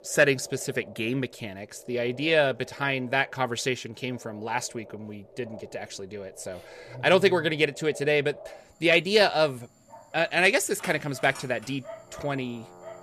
setting specific game mechanics. The idea behind that conversation came from last week when we didn't get to actually do it. So I don't think we're gonna get it to it today, but the idea of uh, and I guess this kind of comes back to that D twenty,